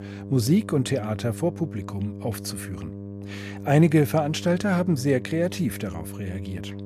Musik und Theater vor Publikum aufzuführen. Einige Veranstalter haben sehr kreativ darauf reagiert.